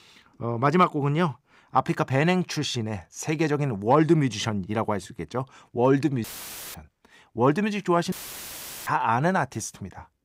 마지막 곡은요. 아프리카 베냉 출신의 세계적인 월드 뮤지션이라고 할수 있겠죠. 월드 뮤직 뮤지션 월드 뮤직 좋아하시는 다 아는 아티스트입니다.